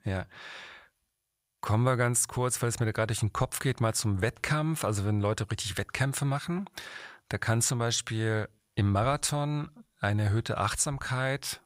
Ja. Kommen wir ganz kurz, weil es mir gerade durch den Kopf geht, mal zum Wettkampf. Also wenn Leute richtig Wettkämpfe machen, da kann zum Beispiel im Marathon eine erhöhte Achtsamkeit